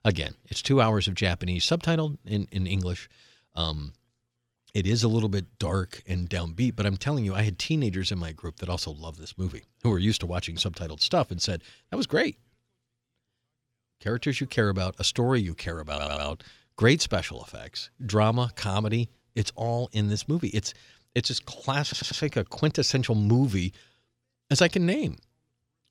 again it's two hours of japanese subtitled in, in english um, it is a little bit dark and downbeat but i'm telling you i had teenagers in my group that also love this movie who were used to watching subtitled stuff and said that was great characters you care about a story you care about great special effects drama comedy it's all in this movie it's it's as classic a quintessential movie as i can name